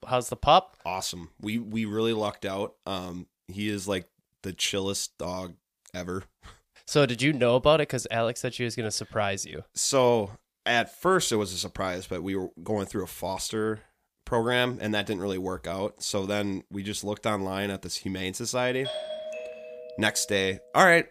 How's the pup? Awesome. We We really lucked out. Um, he is like the chillest dog ever so did you know about it because alex said she was going to surprise you so at first it was a surprise but we were going through a foster program and that didn't really work out so then we just looked online at this humane society next day all right